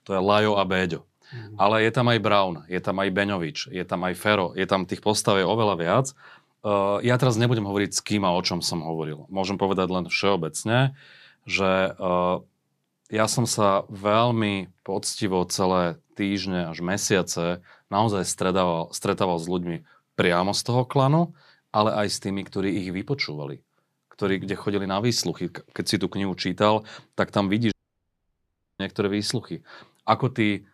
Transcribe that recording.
To je Lajo a Béďo. Mm-hmm. Ale je tam aj Brown, je tam aj Beňovič, je tam aj Fero, je tam tých postav je oveľa viac. Uh, ja teraz nebudem hovoriť, s kým a o čom som hovoril. Môžem povedať len všeobecne, že... Uh, ja som sa veľmi poctivo celé týždne až mesiace naozaj stretával, stretával s ľuďmi priamo z toho klanu, ale aj s tými, ktorí ich vypočúvali, ktorí kde chodili na výsluchy. Keď si tú knihu čítal, tak tam vidíš, niektoré výsluchy. Ako tí